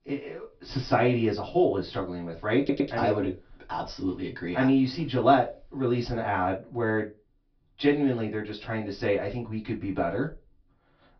It, society as a whole is struggling with, right? I, mean, I would absolutely agree. I mean, you see Gillette release an ad where genuinely they're just trying to say I think we could be better.